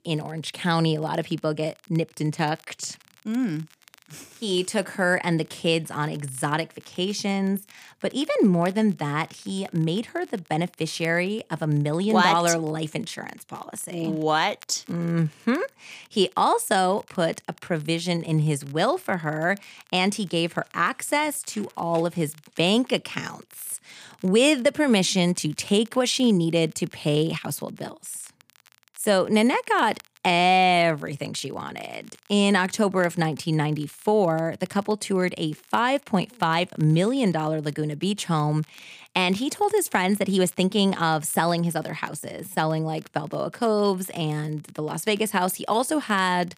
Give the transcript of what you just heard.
in Orange County a lot of people get nipped and tucked. Mm. He took her and the kids on exotic vacations, but even more than that, he made her the beneficiary of a million what? dollar life insurance policy. What? Mm-hmm. He also put a provision in his will for her, and he gave her access to all of his bank accounts with the permission to take what she needed to pay household bills. So Nanette got everything she wanted in october of 1994 the couple toured a $5.5 million laguna beach home and he told his friends that he was thinking of selling his other houses selling like valboa coves and the las vegas house he also had